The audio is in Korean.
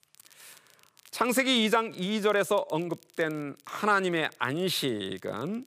창세기 2장 2절에서 언급된 하나님의 안식은